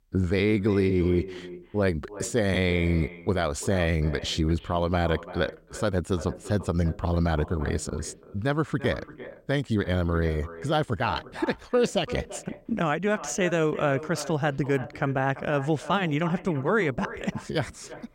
vaguely like saying, without saying that she was problematic, that Sutton had said, said something problematic or racist. Never forget. Thank you, Anna Marie. Because I forgot for a second. No, I do have to say though, uh, Crystal had the good comeback. Of, well, fine, you don't have to worry about it. yes,